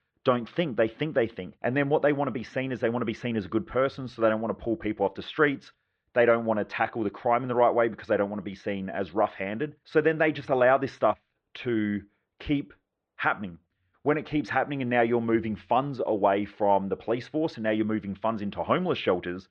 Don't think, they think they think. And then what they want to be seen is they want to be seen as a good person. So they don't want to pull people off the streets. They don't want to tackle the crime in the right way because they don't want to be seen as rough handed. So then they just allow this stuff to keep happening. When it keeps happening, and now you're moving funds away from the police force and now you're moving funds into homeless shelters,